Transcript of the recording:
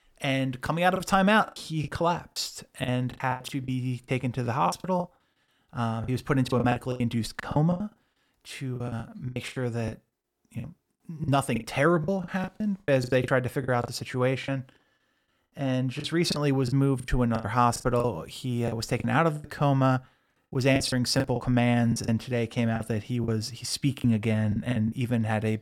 and coming out of a timeout he collapsed and had to be taken to the hospital uh, he was put into a medically induced coma to uh, make sure that you know nothing terrible happened as they tried to figure out the situation and just recently was moved to another hospital he uh, was taken out of the coma was answering simple commands, and today came out that he was he's speaking again, and even had a